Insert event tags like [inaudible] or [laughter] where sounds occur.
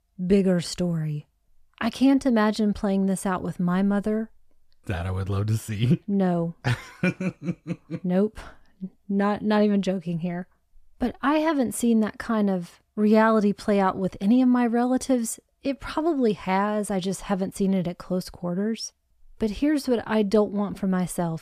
bigger story. I can't imagine playing this out with my mother that I would love to see no [laughs] nope not not even joking here, but I haven't seen that kind of reality play out with any of my relatives. It probably has, I just haven't seen it at close quarters. But here's what I don't want for myself,